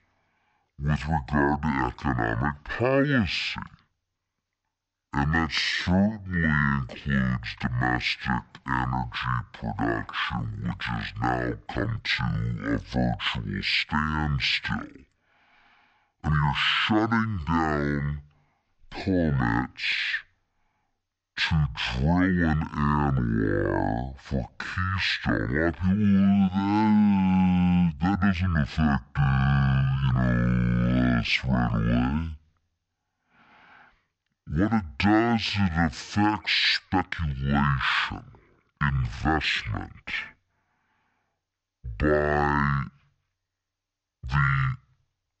with regard to economic policy and that certainly includes domestic energy production which has now come to a virtual standstill i mean you're shutting down permits to drill in anwar for keystone a lot of people that, uh, that doesn't affect uh, you know us right away what it does it affects speculation investment by the